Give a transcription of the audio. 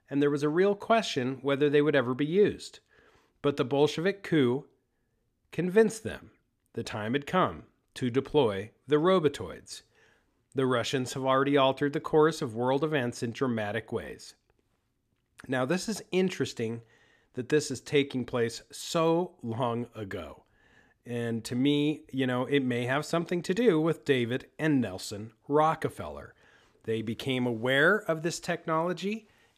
and there was a real question whether they would ever be used. But the Bolshevik coup convinced them the time had come to deploy the robotoids. The Russians have already altered the course of world events in dramatic ways. Now, this is interesting that this is taking place so long ago. And to me, you know, it may have something to do with David and Nelson Rockefeller. They became aware of this technology,